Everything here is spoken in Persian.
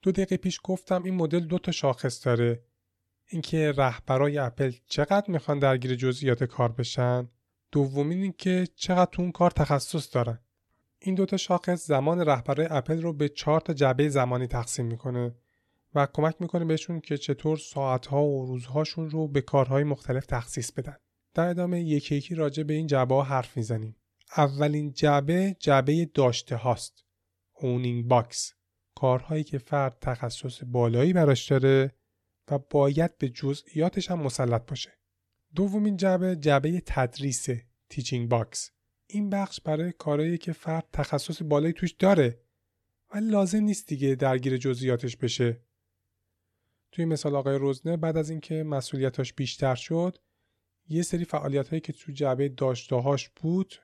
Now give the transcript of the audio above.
دو دقیقه پیش گفتم این مدل دو تا شاخص داره اینکه رهبرای اپل چقدر میخوان درگیر جزئیات کار بشن دومین اینکه چقدر اون کار تخصص دارن این دو تا شاخص زمان رهبرای اپل رو به چهار تا جبه زمانی تقسیم میکنه و کمک میکنه بهشون که چطور ساعتها و روزهاشون رو به کارهای مختلف تخصیص بدن در ادامه یکی یکی راجع به این جبه ها حرف میزنیم اولین جبه جبه داشته هاست باکس کارهایی که فرد تخصص بالایی براش داره و باید به جزئیاتش هم مسلط باشه. دومین جبه جبه تدریس تیچینگ باکس. این بخش برای کارهایی که فرد تخصص بالایی توش داره ولی لازم نیست دیگه درگیر جزئیاتش بشه. توی مثال آقای روزنه بعد از اینکه مسئولیتاش بیشتر شد یه سری فعالیت هایی که تو جعبه داشتهاش بود